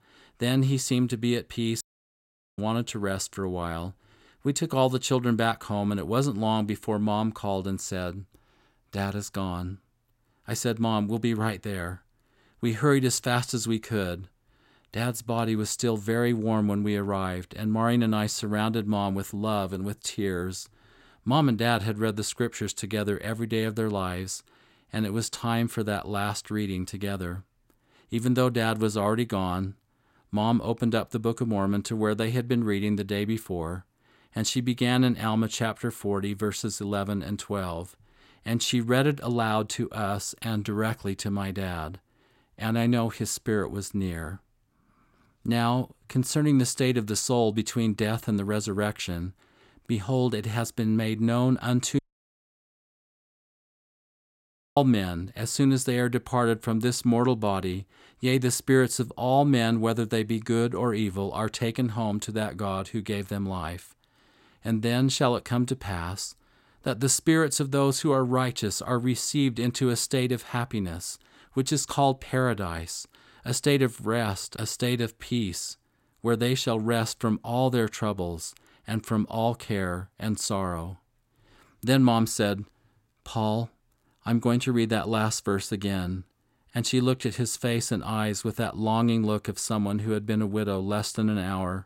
then he seemed to be at peace wanted to rest for a while. We took all the children back home and it wasn't long before Mom called and said Dad is gone. I said, Mom, we'll be right there. We hurried as fast as we could. Dad's body was still very warm when we arrived, and Maureen and I surrounded Mom with love and with tears. Mom and Dad had read the scriptures together every day of their lives, and it was time for that last reading together. Even though Dad was already gone, Mom opened up the Book of Mormon to where they had been reading the day before, and she began in Alma chapter 40, verses 11 and 12, and she read it aloud to us and directly to my dad, and I know his spirit was near. Now, concerning the state of the soul between death and the resurrection, behold, it has been made known unto all men as soon as they are departed from this mortal body yea the spirits of all men whether they be good or evil are taken home to that god who gave them life and then shall it come to pass that the spirits of those who are righteous are received into a state of happiness which is called paradise a state of rest a state of peace where they shall rest from all their troubles and from all care and sorrow. then mom said. Paul, I'm going to read that last verse again. And she looked at his face and eyes with that longing look of someone who had been a widow less than an hour.